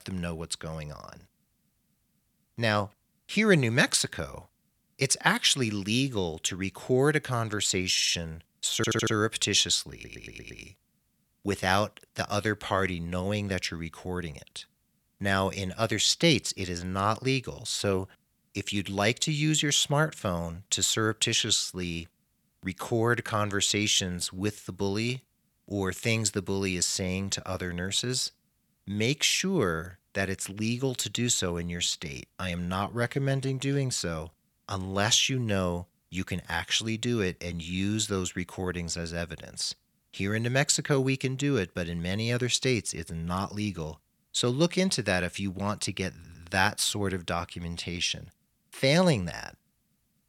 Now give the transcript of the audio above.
them know what's going on. Now, here in New Mexico, it's actually legal to record a conversation surreptitiously. Without the other party knowing that you're recording it. Now, in other states, it is not legal. So, if you'd like to use your smartphone to surreptitiously record conversations with the bully or things the bully is saying to other nurses, make sure that it's legal to do so in your state. I am not recommending doing so unless you know you can actually do it and use those recordings as evidence here in new mexico we can do it but in many other states it's not legal so look into that if you want to get that sort of documentation failing that